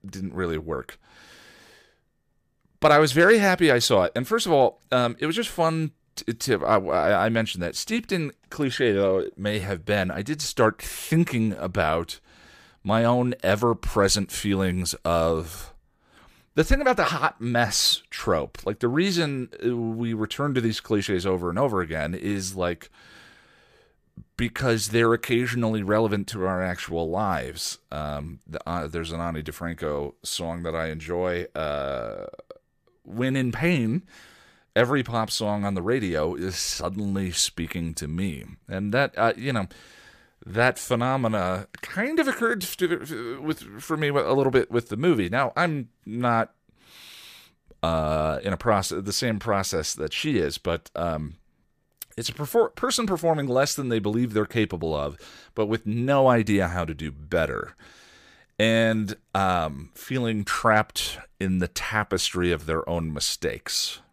didn't really work. But I was very happy I saw it, and first of all, um, it was just fun to. T- I, I mentioned that, steeped in cliché though it may have been, I did start thinking about my own ever-present feelings of the thing about the hot mess trope like the reason we return to these cliches over and over again is like because they're occasionally relevant to our actual lives um, the, uh, there's an ani difranco song that i enjoy uh, when in pain every pop song on the radio is suddenly speaking to me and that uh, you know that phenomena kind of occurred to, to, to, with for me a little bit with the movie. Now I'm not uh, in a process the same process that she is, but um, it's a perfor- person performing less than they believe they're capable of, but with no idea how to do better and um, feeling trapped in the tapestry of their own mistakes,